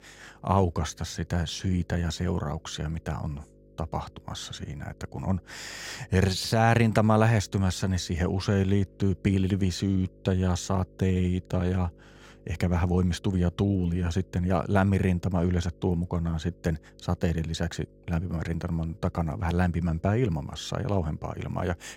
aukasta sitä syitä ja seurauksia, mitä on tapahtumassa siinä, että kun on säärintama lähestymässä, niin siihen usein liittyy pilvisyyttä ja sateita ja Ehkä vähän voimistuvia tuulia sitten ja lämmin rintama yleensä tuo mukanaan sitten sateiden lisäksi lämpimän rintaman takana vähän lämpimämpää ilmamassaa ja lauhempaa ilmaa. Ja